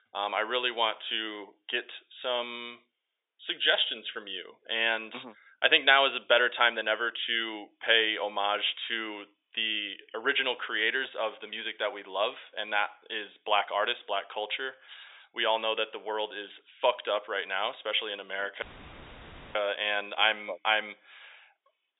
um, I really want to get some suggestions from you, and mm-hmm. I think now is a better time than ever to pay homage to the original creators of the music that we love, and that is Black artists, Black culture. We all know that the world is fucked up right now, especially in America, and I'm, I'm,